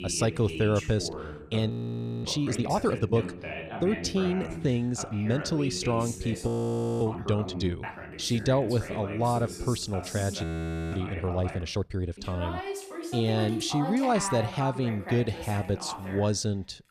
a psychotherapist, and she is the author of the book, 13 Things Mentally Strong People Don't Do. She dealt with a lot of personal tragedy in her life in a short period of time. And she realized that having good habits wasn't